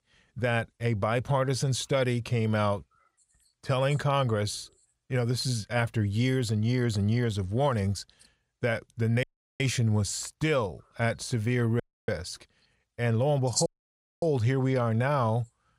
that a bipartisan study came out telling Congress. You know, this is after years and years and years of warnings that the nation was still at severe risk, and lo and behold, here we are now,